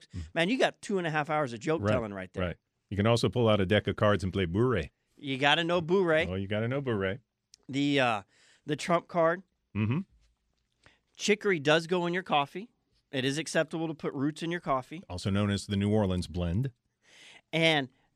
man, you got two and a half hours of joke right, telling right there. Right. You can also pull out a deck of cards and play boure You got to know boudreaux. Oh, well, you got to know boure The uh, the trump card. Mm-hmm. Chicory does go in your coffee. It is acceptable to put roots in your coffee. Also known as the New Orleans blend. And